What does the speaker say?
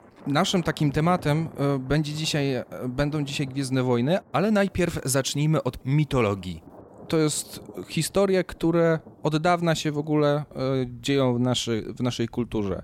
Naszym takim tematem będzie dzisiaj, będą dzisiaj Gwiezdne wojny, ale najpierw zacznijmy od mitologii. To jest historia, które. Od dawna się w ogóle e, dzieją w, naszy, w naszej kulturze.